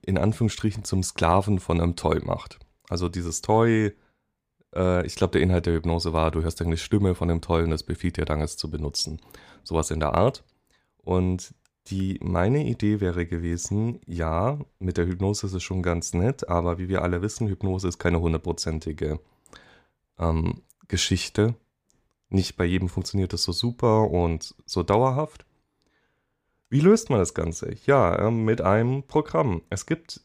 in Anführungsstrichen, zum Sklaven von einem Toy macht. Also dieses Toy, äh, ich glaube, der Inhalt der Hypnose war, du hörst dann eine Stimme von einem Toy und es befiehlt dir dann, es zu benutzen. Sowas in der Art. Und. Die meine Idee wäre gewesen, ja, mit der Hypnose ist es schon ganz nett, aber wie wir alle wissen, Hypnose ist keine hundertprozentige ähm, Geschichte. Nicht bei jedem funktioniert es so super und so dauerhaft. Wie löst man das Ganze? Ja, ähm, mit einem Programm. Es gibt,